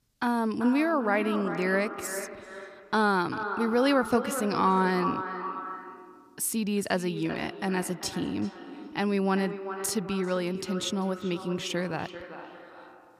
when we were writing lyrics, um we really were focusing on CDs as a unit and as a team, and we wanted to be really intentional with making sure that